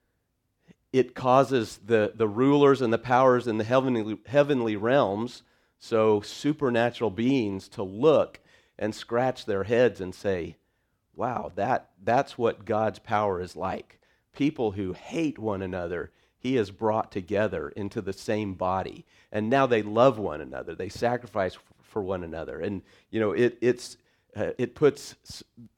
it causes the, the rulers and the powers in the heavenly heavenly realms, so supernatural beings, to look and scratch their heads and say, "Wow, that that's what God's power is like." People who hate one another, He has brought together into the same body, and now they love one another. They sacrifice for one another, and you know it. It's, uh, it puts